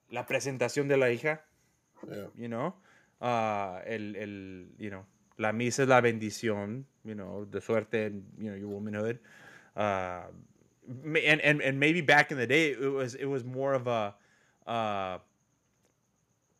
la presentacion de la hija, yeah. you, know? Uh, el, el, you know? La misa es la bendición, you know, the suerte, in, you know, your womanhood. Uh, and and and maybe back in the day it was it was more of a, uh,